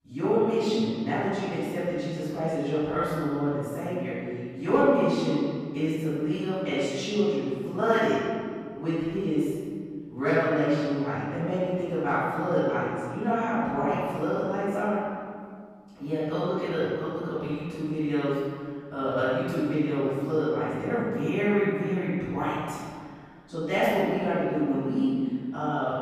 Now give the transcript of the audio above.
your mission, now that you've accepted Jesus Christ as your personal Lord and Savior, your mission is to live as children flooded with his revelation light that made me think about floodlights you know how bright floodlights are yeah go look it up go look up a youtube videos uh, a youtube video with floodlights they're very very bright so that's what we are to do when we uh,